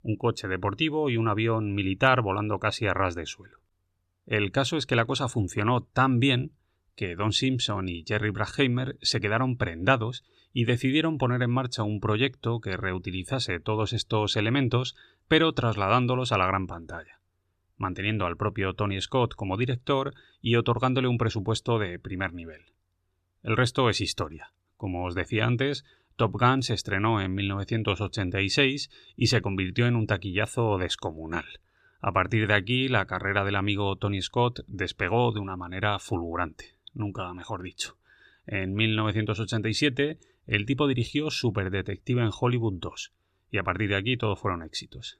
un coche deportivo y un avión militar volando casi a ras de suelo. El caso es que la cosa funcionó tan bien que Don Simpson y Jerry Braheimer se quedaron prendados y decidieron poner en marcha un proyecto que reutilizase todos estos elementos, pero trasladándolos a la gran pantalla manteniendo al propio Tony Scott como director y otorgándole un presupuesto de primer nivel. El resto es historia. Como os decía antes, Top Gun se estrenó en 1986 y se convirtió en un taquillazo descomunal. A partir de aquí, la carrera del amigo Tony Scott despegó de una manera fulgurante. Nunca mejor dicho. En 1987, el tipo dirigió Super Detective en Hollywood 2. Y a partir de aquí, todos fueron éxitos.